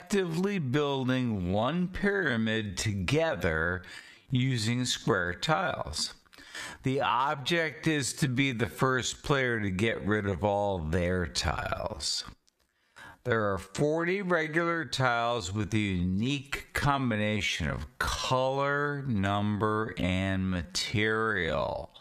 building one pyramid together using square tiles. The object is to be the first player to get rid of all their tiles. There are 40 regular tiles with a unique combination of color, number, and material.